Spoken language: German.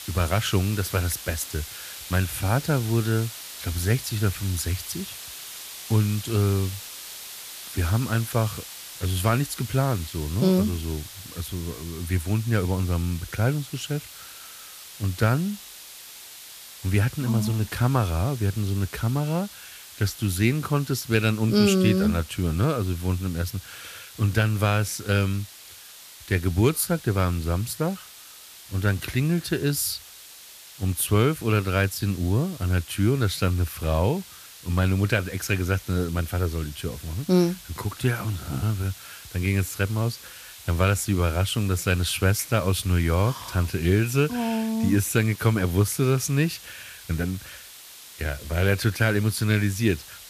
Überraschung, das war das Beste. Mein Vater wurde, ich glaube 60 oder 65, und äh, wir haben einfach, also es war nichts geplant so, ne? Mhm. Also so, also wir wohnten ja über unserem Bekleidungsgeschäft und dann und wir hatten immer oh. so eine Kamera, wir hatten so eine Kamera, dass du sehen konntest, wer dann unten mhm. steht an der Tür, ne? Also wir wohnten im ersten und dann war es ähm, der Geburtstag, der war am Samstag. Und dann klingelte es um 12 oder 13 Uhr an der Tür und da stand eine Frau und meine Mutter hat extra gesagt, mein Vater soll die Tür aufmachen. Ja. Dann guckte er und dann ging es ins Treppenhaus. Dann war das die Überraschung, dass seine Schwester aus New York, Tante Ilse, oh. die ist dann gekommen, er wusste das nicht. Und dann ja war er total emotionalisiert.